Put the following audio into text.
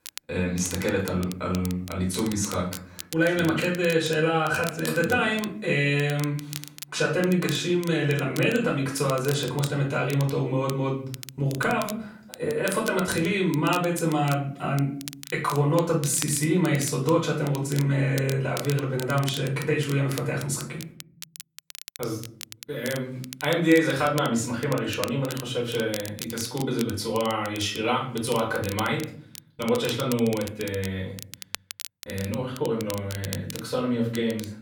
מסתכלת על עיצוב משחק. אולי אם למקד שאלה אחת אתתיים, כשאתם ניגשים ללמד את המקצוע הזה, שכמו שאתם מתארים אותו הוא מאוד מאוד מורכב, איפה אתם מתחילים, מה בעצם ה... עקרונות הבסיסיים, היסודות שאתם רוצים אה, להעביר לבן אדם ש... כדי שהוא יהיה מפתח משחקים. אז אה, ה-MDA זה אחד מהמסמכים הראשונים, אני חושב, שהתעסקו בזה בצורה ישירה, בצורה אקדמאית, למרות שיש לנו את, נו, אה, אה, איך קוראים לו? טקסונומי אה, of games